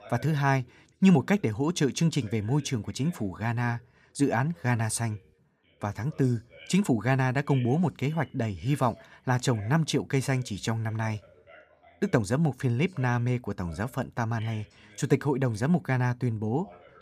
Và thứ hai, như một cách để hỗ trợ chương trình về môi trường của chính phủ Ghana, dự án Ghana Xanh. Và tháng 4, chính phủ Ghana đã công bố một kế hoạch đầy hy vọng là trồng 5 triệu cây xanh chỉ trong năm nay. Đức Tổng giám mục Philip Name của Tổng giáo phận Tamale, Chủ tịch Hội đồng giám mục Ghana tuyên bố,